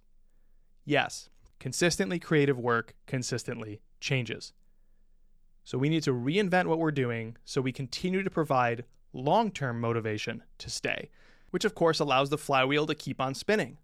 Yes, consistently creative work consistently changes. So we need to reinvent what we're doing so we continue to provide long-term motivation to stay, which of course allows the flywheel to keep on spinning,